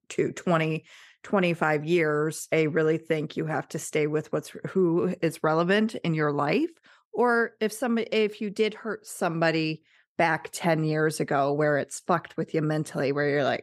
to 20. 25 years, I really think you have to stay with what's who is relevant in your life. Or if somebody if you did hurt somebody back 10 years ago where it's fucked with you mentally, where you're